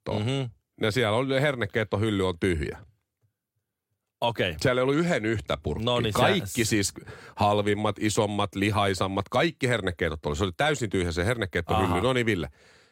Mm-hmm. niin siellä oli hernekeitto hylly on tyhjä. Okei. Okay. Siellä oli yhden yhtä purkki. Noni, kaikki se... siis halvimmat, isommat, lihaisammat, kaikki hernekeitot oli. Se oli täysin tyhjä se hernekeitto hylly. No niin, Ville.